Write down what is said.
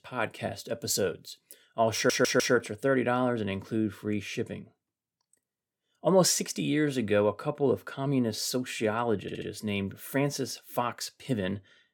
podcast episodes. All shirts are thirty dollars and include free shipping. Almost sixty years ago, a couple of communist sociologists named Frances Fox Piven